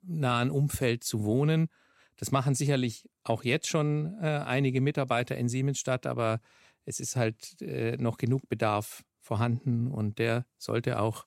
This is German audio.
nahen Umfeld zu wohnen. Das machen sicherlich auch jetzt schon äh, einige Mitarbeiter in Siemensstadt, aber es ist halt äh, noch genug Bedarf vorhanden und der sollte auch